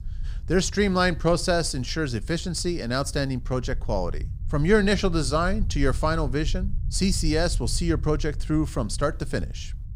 Their streamlined process ensures efficiency and outstanding project quality. From your initial design to your final vision, CCS will see your project through from start to finish.